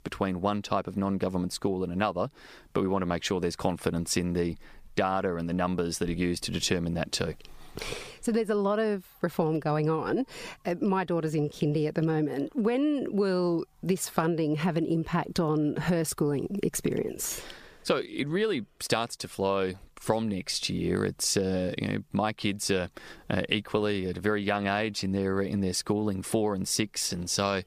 between one type of non-government school and another but we want to make sure there's confidence in the data and the numbers that are used to determine that too. so there's a lot of reform going on my daughter's in kindy at the moment when will this funding have an impact on her schooling experience. so it really starts to flow. From next year, it's uh, you know my kids are uh, equally at a very young age in their in their schooling, four and six, and so